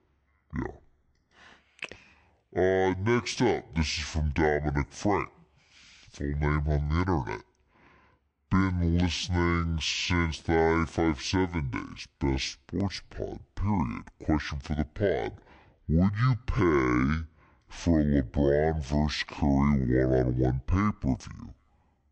Yeah. Uh, next up, this is from Dominic Frank. Full name on the internet. Been listening since the 95-7 days. Best sports pod, period. Question for the pod. Would you pay for a LeBron versus Curry one-on-one pay-per-view?